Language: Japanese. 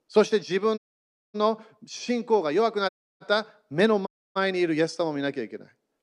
そして自分の信仰が弱くなった、目の前にいる YES さを見なきゃいけない。